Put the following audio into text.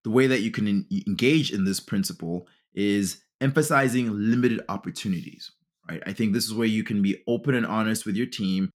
the way that you can in- engage in this principle is emphasizing limited opportunities i think this is where you can be open and honest with your team